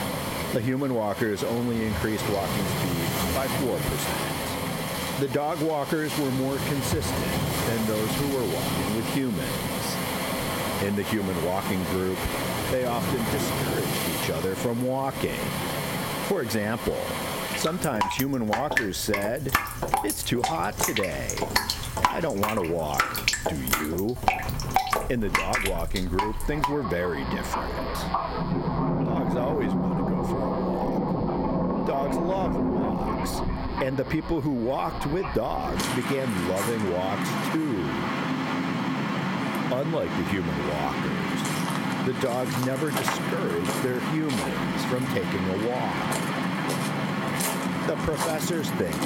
The human walkers only increased walking speed by 4%. The dog walkers were more consistent than those who were walking with humans. In the human walking group, they often discouraged each other from walking. For example, sometimes human walkers said, It's too hot today. I don't want to walk, do you? In the dog walking group, things were very different. Dogs always want to go for a walk. Dogs love walks, and the people who walked with dogs began loving walks too. Unlike the human walkers, the dogs never discouraged their humans from taking a walk. The professors think